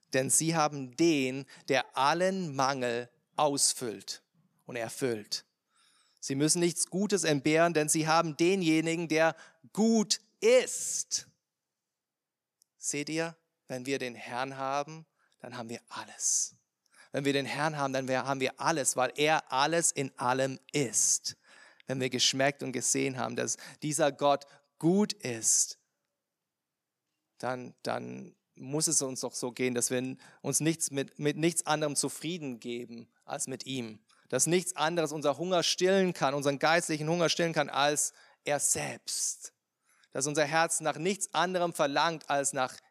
Denn sie haben den, der allen Mangel ausfüllt und erfüllt. Sie müssen nichts Gutes entbehren, denn sie haben denjenigen, der gut ist. Seht ihr, wenn wir den Herrn haben, dann haben wir alles. Wenn wir den Herrn haben, dann haben wir alles, weil Er alles in allem ist. Wenn wir geschmeckt und gesehen haben, dass dieser Gott gut ist, dann, dann muss es uns doch so gehen, dass wir uns nichts mit, mit nichts anderem zufrieden geben als mit ihm. Dass nichts anderes unser Hunger stillen kann, unseren geistlichen Hunger stillen kann, als Er selbst. Dass unser Herz nach nichts anderem verlangt, als nach